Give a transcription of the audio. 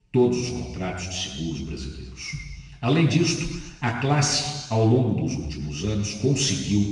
todos os contratos de seguros brasileiros. Além disto, a classe ao longo dos últimos anos conseguiu